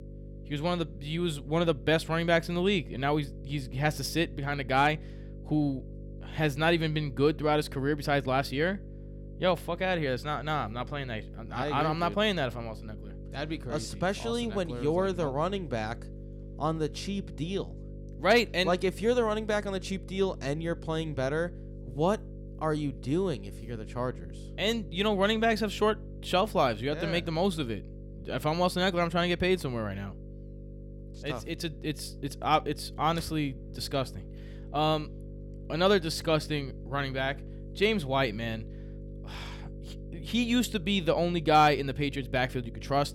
He was one of the he was one of the best running backs in the league, and now he's he's he has to sit behind a guy, who, has not even been good throughout his career besides last year. Yo, fuck out of here. That's not nah. I'm not playing that. I, I, I agree, I'm not dude. playing that if I'm also not clear That'd be crazy. Especially when Knickler you're the Knickler. running back, on the cheap deal right and like if you're the running back on the cheap deal and you're playing better what are you doing if you're the chargers and you know running backs have short shelf lives you have yeah. to make the most of it if i'm lost in i'm trying to get paid somewhere right now it's, it's, it's, it's, a, it's, it's, uh, it's honestly disgusting Um, another disgusting running back james white man he, he used to be the only guy in the patriots backfield you could